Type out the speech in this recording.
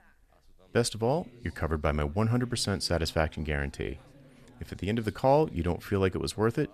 Best of all, you're covered by my 100% satisfaction guarantee. If at the end of the call you don't feel like it was worth it,